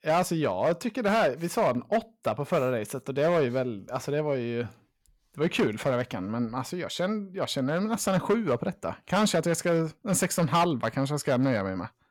Ja, alltså, jag tycker det här, vi sa en åtta på förra racet och det var ju, väl, alltså, det var ju, det var ju kul förra veckan. Men alltså, jag känner nästan en sjua på detta. Kanske att jag ska, en sex och en halva kanske jag ska nöja mig med.